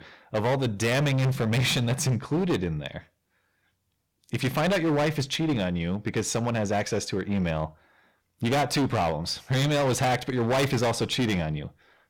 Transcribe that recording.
of all the damning information that's included in there. If you find out your wife is cheating on you because someone has access to her email, you got two problems. Her email was hacked, but your wife is also cheating on you,